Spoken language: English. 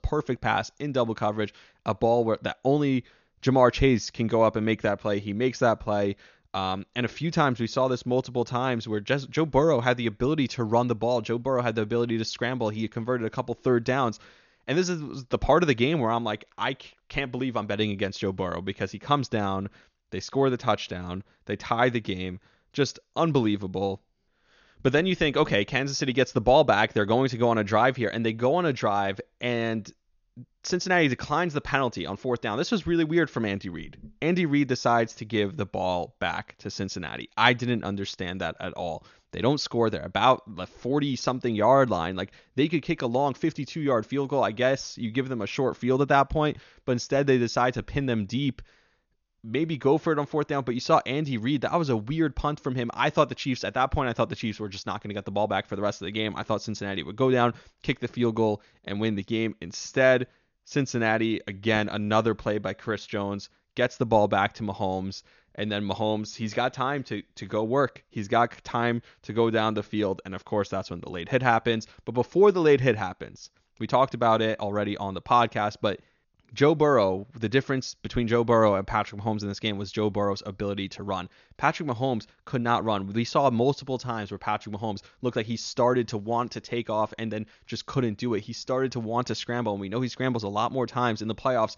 perfect pass in double coverage, a ball where that only Jamar Chase can go up and make that play. He makes that play. Um, and a few times we saw this multiple times where just Joe Burrow had the ability to run the ball. Joe Burrow had the ability to scramble. He converted a couple third downs. And this is the part of the game where I'm like, I can't believe I'm betting against Joe Burrow because he comes down, they score the touchdown, they tie the game. Just unbelievable. But then you think, okay, Kansas City gets the ball back. They're going to go on a drive here. And they go on a drive and. Cincinnati declines the penalty on fourth down. This was really weird from Andy Reid. Andy Reid decides to give the ball back to Cincinnati. I didn't understand that at all. They don't score there. About the 40 something yard line, like they could kick a long 52 yard field goal. I guess you give them a short field at that point, but instead they decide to pin them deep maybe go for it on fourth down but you saw andy reid that was a weird punt from him i thought the chiefs at that point i thought the chiefs were just not going to get the ball back for the rest of the game i thought cincinnati would go down kick the field goal and win the game instead cincinnati again another play by chris jones gets the ball back to mahomes and then mahomes he's got time to, to go work he's got time to go down the field and of course that's when the late hit happens but before the late hit happens we talked about it already on the podcast but Joe Burrow, the difference between Joe Burrow and Patrick Mahomes in this game was Joe Burrow's ability to run. Patrick Mahomes could not run. We saw multiple times where Patrick Mahomes looked like he started to want to take off and then just couldn't do it. He started to want to scramble. And we know he scrambles a lot more times in the playoffs.